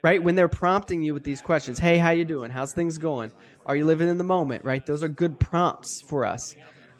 right when they're prompting you with these questions hey how you doing how's things going are you living in the moment right those are good prompts for us